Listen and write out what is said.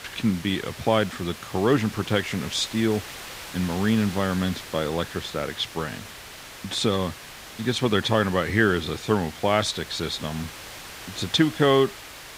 can be applied for the corrosion protection of steel in marine environments by electrostatic spraying. So I guess what they're talking about here is a thermoplastic system. It's a two-coat